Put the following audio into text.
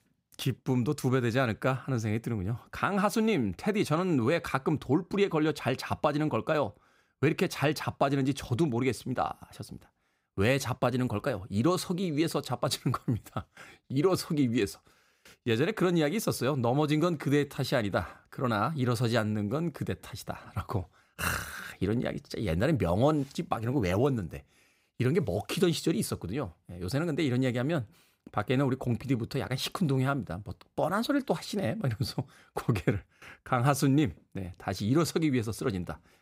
기쁨도 두배 되지 않을까 하는 생각이 드는군요. 강하수님, 테디, 저는 왜 가끔 돌 뿌리에 걸려 잘 자빠지는 걸까요? 왜 이렇게 잘 자빠지는지 저도 모르겠습니다. 하셨습니다. 왜 자빠지는 걸까요? 일어서기 위해서 자빠지는 겁니다. 일어서기 위해서. 예전에 그런 이야기 있었어요. 넘어진 건 그대의 탓이 아니다. 그러나, 일어서지 않는 건 그대 탓이다. 라고. 하, 이런 이야기 진짜 옛날에 명언집막 이런 거 외웠는데. 이런 게 먹히던 시절이 있었거든요. 요새는 근데 이런 이야기 하면, 밖에는 우리 공피디부터 약간 시큰둥이 합니다. 뭐, 또 뻔한 소리를 또 하시네. 막 이러면서 고개를. 강하수님, 네, 다시 일어서기 위해서 쓰러진다.